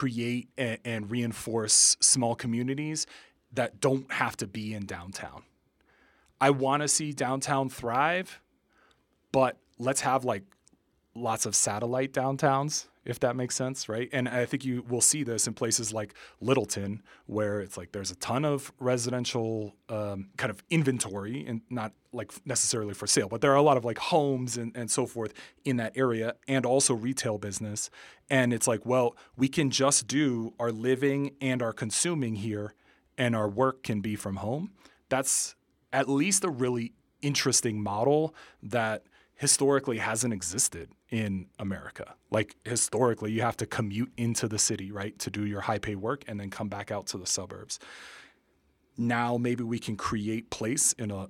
and, and reinforce small communities that don't have to be in downtown? I want to see downtown thrive, but let's have like lots of satellite downtowns, if that makes sense, right? And I think you will see this in places like Littleton, where it's like there's a ton of residential um, kind of inventory and not like necessarily for sale, but there are a lot of like homes and, and so forth in that area and also retail business. And it's like, well, we can just do our living and our consuming here and our work can be from home. That's, at least a really interesting model that historically hasn't existed in america like historically you have to commute into the city right to do your high pay work and then come back out to the suburbs now maybe we can create place in a,